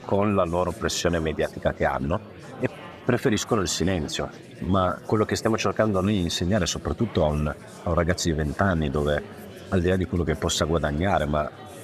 con la loro pressione mediatica che hanno e preferiscono il silenzio. Ma quello che stiamo cercando noi di insegnare, soprattutto a un, a un ragazzo di 20 anni, dove al di là di quello che possa guadagnare, ma